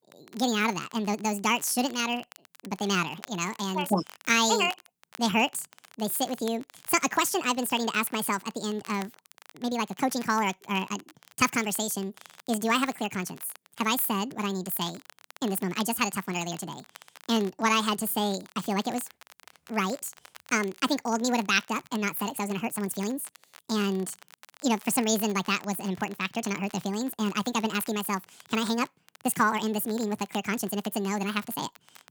getting out of that. And th- those darts shouldn't matter. But they matter, you know. And sure. I, they hurt. They hurt. They sit with you. So, a question I've been starting to ask myself at the end of maybe like a coaching call or a, or a tough conversation is: Do I have a clear conscience? Have I said what I need to say in this moment? I just had a tough one earlier today, and what I had to say, I feel like it was right. Um, i think old me would have backed up and not said it because i was going to hurt someone's feelings and you know for some reason like that was an important factor to not hurt their feelings and i think i've been asking myself can i hang up this call or end this meeting with a clear conscience and if it's a no then i have to say it